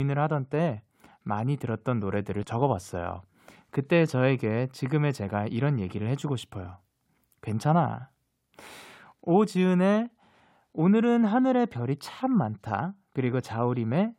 하던 때 많이 들었던 노래들을 적어봤어요. 그때 저에게 지금의 제가 이런 얘기를 해주고 싶어요. 괜찮아. 오지은의 오늘은 하늘에 별이 참 많다. 그리고 자우림의